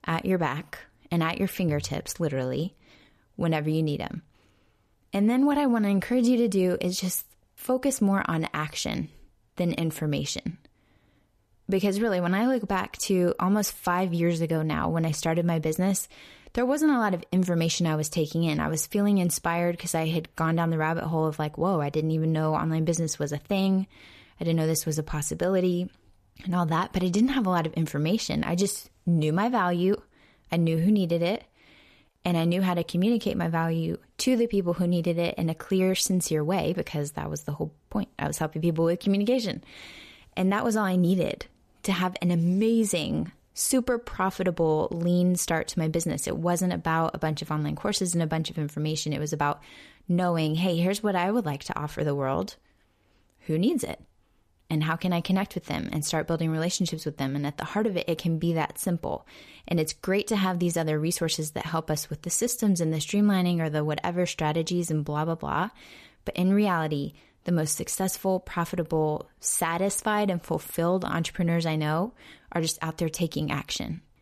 at your back and at your fingertips, literally, whenever you need them. And then, what I want to encourage you to do is just focus more on action than information. Because really, when I look back to almost five years ago now, when I started my business, there wasn't a lot of information I was taking in. I was feeling inspired because I had gone down the rabbit hole of like, whoa, I didn't even know online business was a thing, I didn't know this was a possibility and all that. But I didn't have a lot of information. I just knew my value, I knew who needed it. And I knew how to communicate my value to the people who needed it in a clear, sincere way, because that was the whole point. I was helping people with communication. And that was all I needed to have an amazing, super profitable, lean start to my business. It wasn't about a bunch of online courses and a bunch of information, it was about knowing hey, here's what I would like to offer the world. Who needs it? and how can i connect with them and start building relationships with them and at the heart of it it can be that simple and it's great to have these other resources that help us with the systems and the streamlining or the whatever strategies and blah blah blah but in reality the most successful profitable satisfied and fulfilled entrepreneurs i know are just out there taking action